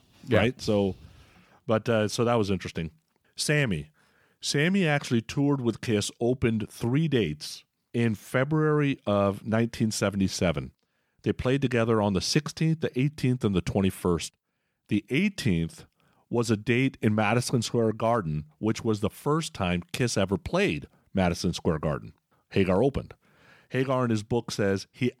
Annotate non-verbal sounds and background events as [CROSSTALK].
[LAUGHS] yeah. right? So, but uh, so that was interesting. Sammy, Sammy actually toured with Kiss, opened three dates in February of nineteen seventy-seven. They played together on the sixteenth, the eighteenth, and the twenty-first. The eighteenth was a date in Madison Square Garden, which was the first time Kiss ever played Madison Square Garden. Hagar opened. Hagar in his book says he